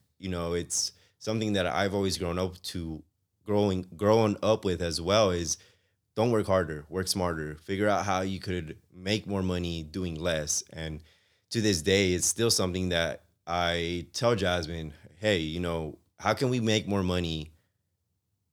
you know it's something that i've always grown up to growing growing up with as well is don't work harder work smarter figure out how you could make more money doing less and to this day it's still something that i tell jasmine hey you know how can we make more money